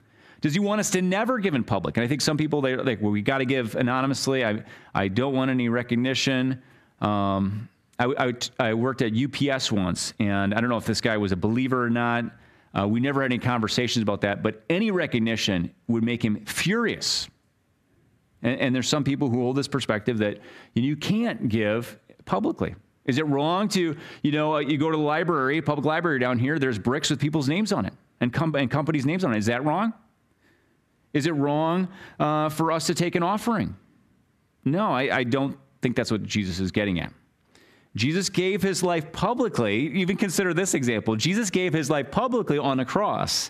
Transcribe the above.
Does he want us to never give in public? And I think some people they like, well, we got to give anonymously. I, I don't want any recognition. Um, I, I, I worked at UPS once, and I don't know if this guy was a believer or not. Uh, we never had any conversations about that, but any recognition would make him furious. And, and there's some people who hold this perspective that you can't give. Publicly? Is it wrong to, you know, uh, you go to the library, public library down here, there's bricks with people's names on it and come and companies' names on it. Is that wrong? Is it wrong uh, for us to take an offering? No, I, I don't think that's what Jesus is getting at. Jesus gave his life publicly. Even consider this example. Jesus gave his life publicly on a cross